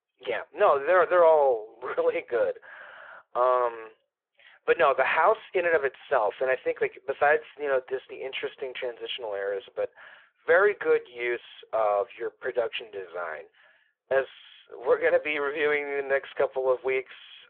Yeah. No, they're they're all really good. Um but no, the house in and of itself and I think like besides, you know, just the interesting transitional areas, but very good use of your production design. As we're going to be reviewing in the next couple of weeks,